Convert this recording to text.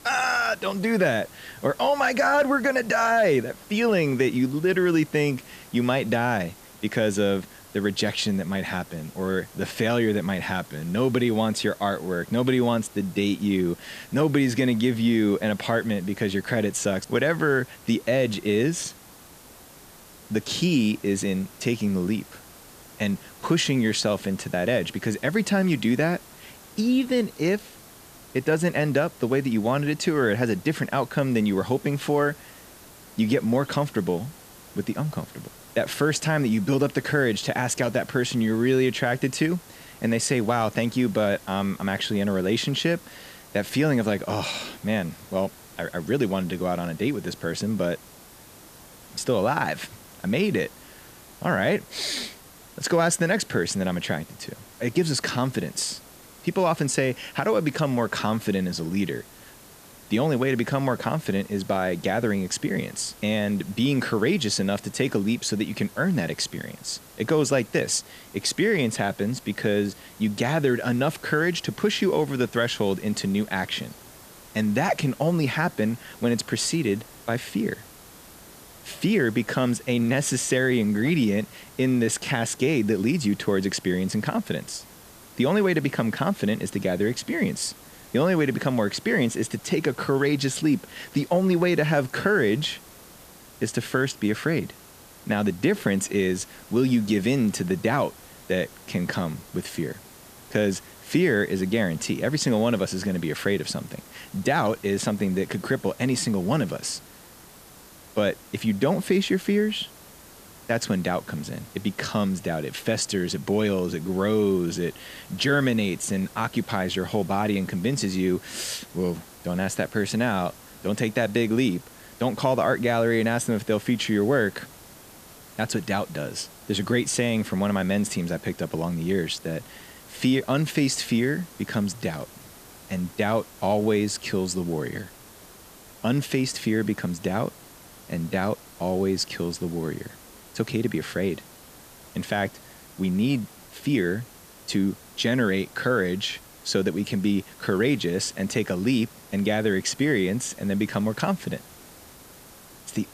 ah, don't do that. Or, oh my God, we're gonna die. That feeling that you literally think you might die because of the rejection that might happen or the failure that might happen. Nobody wants your artwork. Nobody wants to date you. Nobody's gonna give you an apartment because your credit sucks. Whatever the edge is, the key is in taking the leap. And pushing yourself into that edge. Because every time you do that, even if it doesn't end up the way that you wanted it to, or it has a different outcome than you were hoping for, you get more comfortable with the uncomfortable. That first time that you build up the courage to ask out that person you're really attracted to, and they say, wow, thank you, but um, I'm actually in a relationship, that feeling of like, oh man, well, I, I really wanted to go out on a date with this person, but I'm still alive. I made it. All right. Let's go ask the next person that I'm attracted to. It gives us confidence. People often say, How do I become more confident as a leader? The only way to become more confident is by gathering experience and being courageous enough to take a leap so that you can earn that experience. It goes like this experience happens because you gathered enough courage to push you over the threshold into new action. And that can only happen when it's preceded by fear. Fear becomes a necessary ingredient in this cascade that leads you towards experience and confidence. The only way to become confident is to gather experience. The only way to become more experienced is to take a courageous leap. The only way to have courage is to first be afraid. Now, the difference is will you give in to the doubt that can come with fear? Because fear is a guarantee. Every single one of us is going to be afraid of something, doubt is something that could cripple any single one of us. But if you don't face your fears, that's when doubt comes in. It becomes doubt. It festers, it boils, it grows, it germinates and occupies your whole body and convinces you, well, don't ask that person out. Don't take that big leap. Don't call the art gallery and ask them if they'll feature your work. That's what doubt does. There's a great saying from one of my men's teams I picked up along the years that fear, unfaced fear becomes doubt. And doubt always kills the warrior. Unfaced fear becomes doubt. And doubt always kills the warrior. It's okay to be afraid. In fact, we need fear to generate courage so that we can be courageous and take a leap and gather experience and then become more confident. It's the